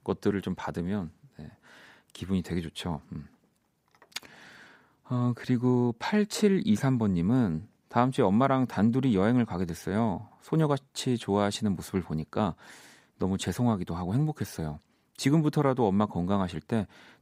것들을 좀 받으면 네, 기분이 되게 좋죠. 아 음. 어, 그리고 8723번님은 다음 주에 엄마랑 단둘이 여행을 가게 됐어요. 소녀같이 좋아하시는 모습을 보니까 너무 죄송하기도 하고 행복했어요. 지금부터라도 엄마 건강하실